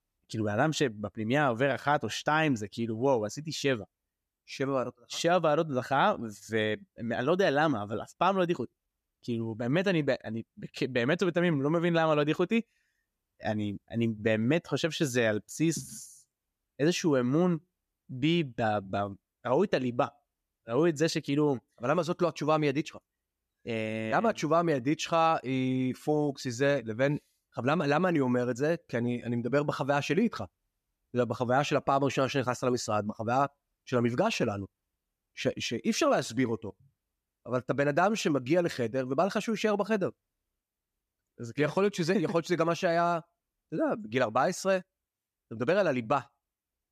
כאילו אדם שבפנימייה עובר אחת או שתיים זה כאילו וואו עשיתי שבע. שבע ועדות הדחה שבע ועדות הדחה, ואני ו... לא יודע למה אבל אף פעם לא הדיחו אותי. כאילו באמת אני, אני... באמת ובתמים לא מבין למה לא הדיחו אותי. אני אני באמת חושב שזה על בסיס. איזשהו אמון בי ב, ב, ב... ראו את הליבה, ראו את זה שכאילו, אבל למה זאת לא התשובה המיידית שלך? למה התשובה המיידית שלך היא פוקס, היא זה לבין... למה, למה אני אומר את זה? כי אני, אני מדבר בחוויה שלי איתך. אומרת, בחוויה של הפעם הראשונה שנכנסת למשרד, בחוויה של המפגש שלנו, ש, שאי אפשר להסביר אותו, אבל אתה בן אדם שמגיע לחדר ובא לך שהוא יישאר בחדר. אז יכול להיות שזה יכול להיות שזה גם מה שהיה אתה יודע, בגיל 14. אתה מדבר על הליבה.